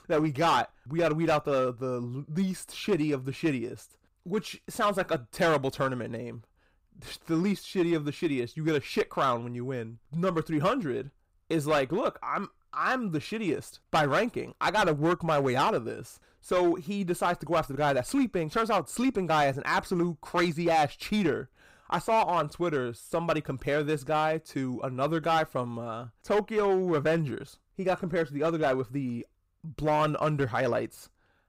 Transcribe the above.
that we got. We gotta weed out the the least shitty of the shittiest, which sounds like a terrible tournament name. The least shitty of the shittiest. You get a shit crown when you win. Number three hundred is like, look, I'm. I'm the shittiest by ranking. I gotta work my way out of this. So he decides to go after the guy that's sleeping. Turns out, sleeping guy is an absolute crazy ass cheater. I saw on Twitter somebody compare this guy to another guy from uh, Tokyo Revengers. He got compared to the other guy with the blonde under highlights.